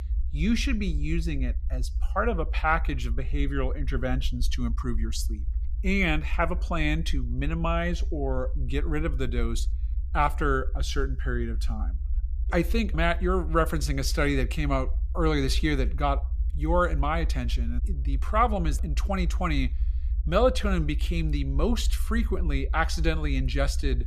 You should be using it as part of a package of behavioral interventions to improve your sleep and have a plan to minimize or get rid of the dose after a certain period of time. I think, Matt, you're referencing a study that came out earlier this year that got your and my attention. The problem is in 2020, melatonin became the most frequently accidentally ingested